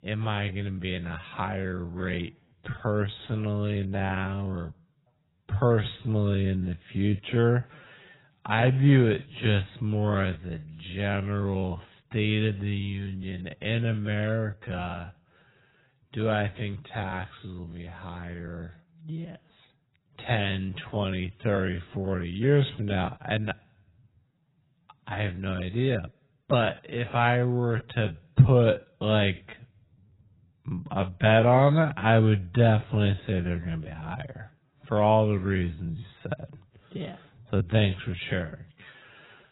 am i going to be in a higher rate personally now or personally in the future i view it just more as a general state of the union in america do i think taxes will be higher yes 10 20 30 40 years from now and i have no idea but if i were to put like a bet on it i would definitely say they're going to be higher for all the reasons you said yeah so thanks for sharing